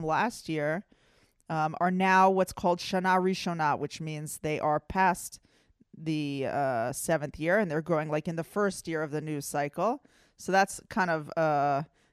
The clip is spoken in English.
last year um, are now what's called shana rishonah, which means they are past the uh, seventh year and they're growing like in the first year of the new cycle so that's kind of uh,